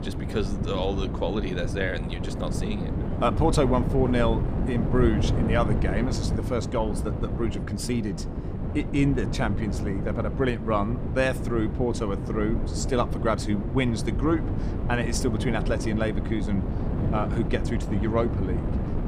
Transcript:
just because of the, all the quality that's there and you're just not seeing it. Uh, Porto won 4 0 in Bruges in the other game. I see, the first goals that, that Bruges have conceded. In the Champions League. They've had a brilliant run. They're through. Porto are through. Still up for grabs who wins the group. And it is still between Atleti and Leverkusen uh, who get through to the Europa League.